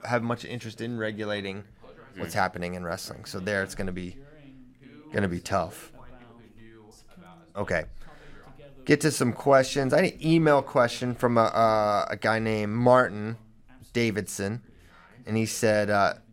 have much interest in regulating mm. what's happening in wrestling. So there, it's going to be Gonna be tough. Okay, get to some questions. I had an email question from a, uh, a guy named Martin Davidson, and he said uh,